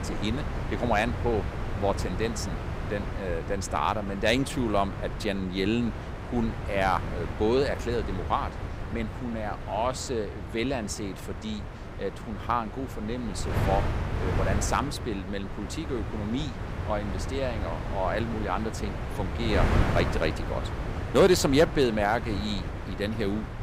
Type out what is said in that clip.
til hende. Det kommer an på, hvor tendensen den, øh, den starter. Men der er ingen tvivl om, at Jan Jellen, hun er øh, både erklæret demokrat, men hun er også velanset, fordi at hun har en god fornemmelse for, øh, hvordan samspillet mellem politik og økonomi og investeringer og alle mulige andre ting fungerer rigtig rigtig godt. Noget af det som jeg bed mærke i, i den her uge